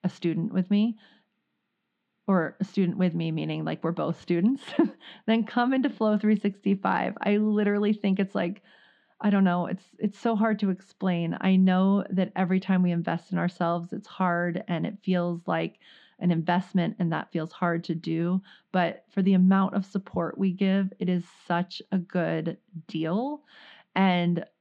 a student with me, or a student with me, meaning like we're both students, then come into Flow365. I literally think it's like, I don't know. It's it's so hard to explain. I know that every time we invest in ourselves, it's hard and it feels like an investment, and that feels hard to do. But for the amount of support we give, it is such a good deal. And